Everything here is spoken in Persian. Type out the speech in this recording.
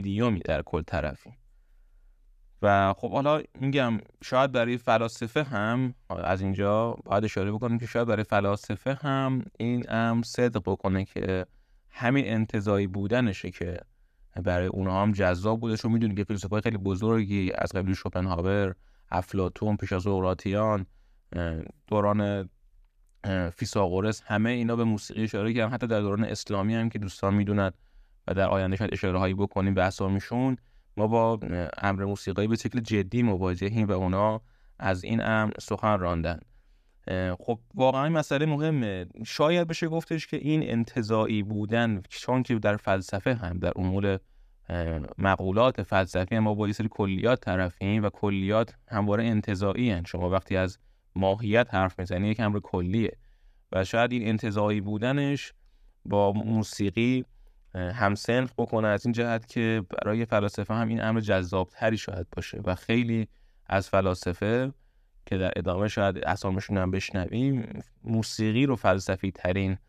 در کل طرفی و خب حالا میگم شاید برای فلاسفه هم از اینجا باید اشاره بکنم که شاید برای فلاسفه هم این هم صدق بکنه که همین انتظایی بودنشه که برای اونها هم جذاب بوده چون میدونیم که فلسفه های خیلی بزرگی از قبل شپنهاور افلاتون پیش از اوراتیان دوران فیساغورس همه اینا به موسیقی اشاره کردن حتی در دوران اسلامی هم که دوستان میدوند و در آینده شاید اشاره هایی بکنیم به میشون ما با امر موسیقی به شکل جدی مواجهیم و اونا از این امر سخن راندن خب واقعا این مسئله مهمه شاید بشه گفتش که این انتظایی بودن چون که در فلسفه هم در امور مقولات فلسفی هم ما با, با یه سری کلیات و کلیات همواره انتظایی هم شما وقتی از ماهیت حرف میزنی یک امر کلیه و شاید این انتظایی بودنش با موسیقی هم بکنه از این جهت که برای فلاسفه هم این امر جذابتری شاید باشه و خیلی از فلاسفه که در ادامه شاید اسامشون هم بشنویم موسیقی رو فلسفی ترین